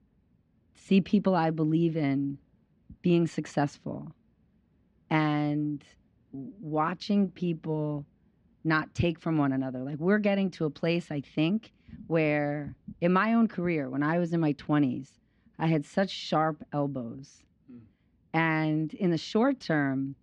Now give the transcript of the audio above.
see people I believe in being successful. And Watching people not take from one another. Like we're getting to a place I think where in my own career, when I was in my 20s, I had such sharp elbows. Mm. And in the short term,